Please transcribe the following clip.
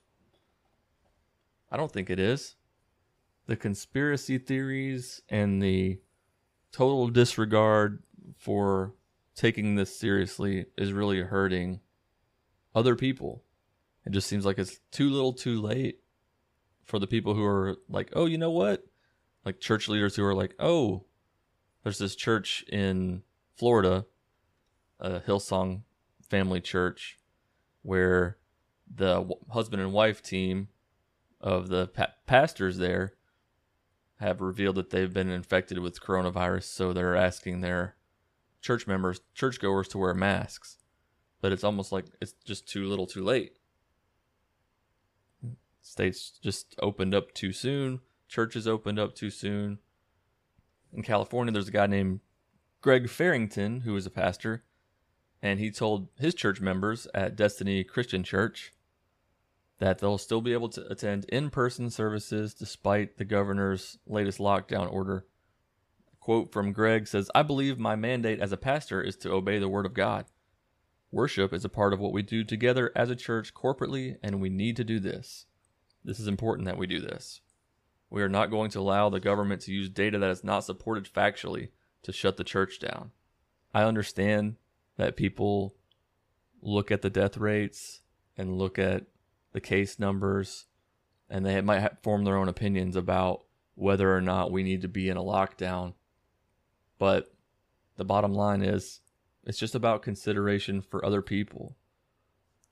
I don't think it is. The conspiracy theories and the total disregard for. Taking this seriously is really hurting other people. It just seems like it's too little too late for the people who are like, oh, you know what? Like, church leaders who are like, oh, there's this church in Florida, a Hillsong family church, where the w- husband and wife team of the pa- pastors there have revealed that they've been infected with coronavirus. So they're asking their Church members, churchgoers to wear masks. But it's almost like it's just too little too late. States just opened up too soon. Churches opened up too soon. In California, there's a guy named Greg Farrington who is a pastor, and he told his church members at Destiny Christian Church that they'll still be able to attend in person services despite the governor's latest lockdown order. Quote from Greg says, I believe my mandate as a pastor is to obey the word of God. Worship is a part of what we do together as a church corporately, and we need to do this. This is important that we do this. We are not going to allow the government to use data that is not supported factually to shut the church down. I understand that people look at the death rates and look at the case numbers, and they might form their own opinions about whether or not we need to be in a lockdown. But the bottom line is, it's just about consideration for other people.